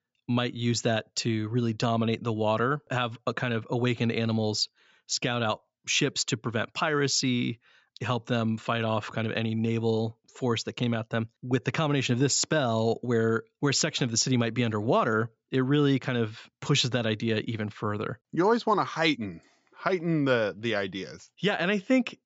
might use that to really dominate the water, have a kind of awakened animals scout out ships to prevent piracy, help them fight off kind of any naval force that came at them. With the combination of this spell, where where a section of the city might be underwater, it really kind of pushes that idea even further you always want to heighten heighten the the ideas yeah and i think